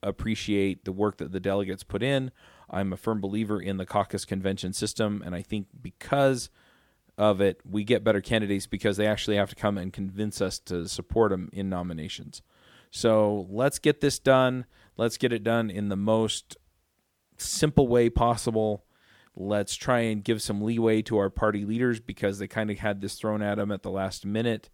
appreciate the work that the delegates put in. I'm a firm believer in the caucus convention system, and I think because of it, we get better candidates because they actually have to come and convince us to support them in nominations. So let's get this done. Let's get it done in the most simple way possible. Let's try and give some leeway to our party leaders because they kind of had this thrown at them at the last minute.